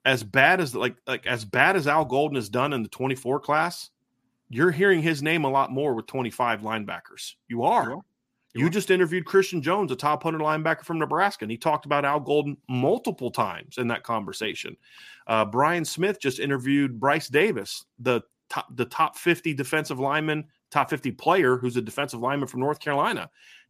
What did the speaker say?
as bad as like like as bad as Al Golden has done in the 24 class, you're hearing his name a lot more with 25 linebackers. You are. Sure. You just interviewed Christian Jones, a top 100 linebacker from Nebraska, and he talked about Al Golden multiple times in that conversation. Uh, Brian Smith just interviewed Bryce Davis, the top, the top 50 defensive lineman, top 50 player who's a defensive lineman from North Carolina.